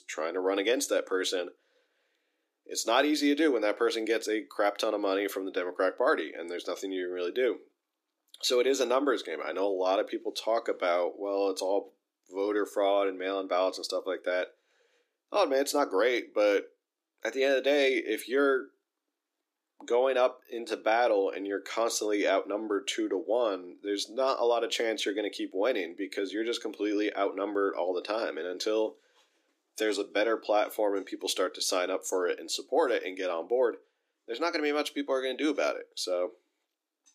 trying to run against that person, it's not easy to do when that person gets a crap ton of money from the Democratic Party and there's nothing you can really do. So it is a numbers game. I know a lot of people talk about, well, it's all voter fraud and mail-in ballots and stuff like that. Oh man, it's not great, but at the end of the day, if you're going up into battle and you're constantly outnumbered two to one, there's not a lot of chance you're going to keep winning because you're just completely outnumbered all the time. And until there's a better platform and people start to sign up for it and support it and get on board, there's not gonna be much people are gonna do about it. So